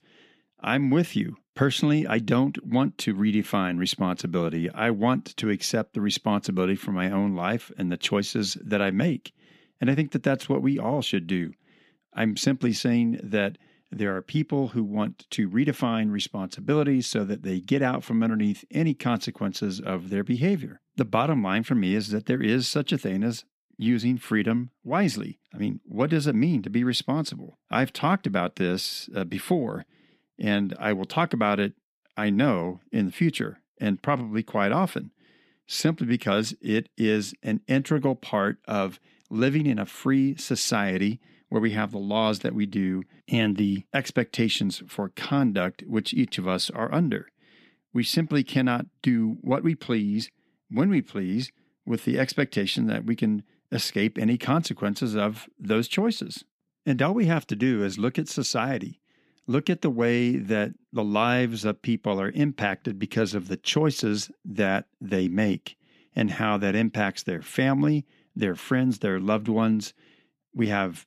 I'm with you. Personally, I don't want to redefine responsibility. I want to accept the responsibility for my own life and the choices that I make. And I think that that's what we all should do. I'm simply saying that there are people who want to redefine responsibility so that they get out from underneath any consequences of their behavior. The bottom line for me is that there is such a thing as using freedom wisely. I mean, what does it mean to be responsible? I've talked about this uh, before, and I will talk about it, I know, in the future and probably quite often. Simply because it is an integral part of living in a free society where we have the laws that we do and the expectations for conduct which each of us are under. We simply cannot do what we please when we please with the expectation that we can escape any consequences of those choices. And all we have to do is look at society. Look at the way that the lives of people are impacted because of the choices that they make and how that impacts their family, their friends, their loved ones. We have